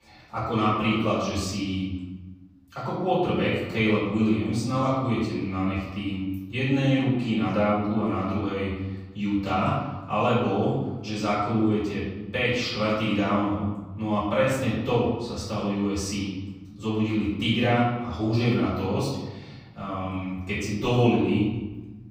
Ako napríklad, že si ako quarterback Caleb Williams nalakujete na nechty jednej ruky na dávku a na druhej Utah, alebo že zakolujete 5 štvrtých downov. No a presne to sa stalo USC. Zobudili Tigra a húževnatosť, um, keď si dovolili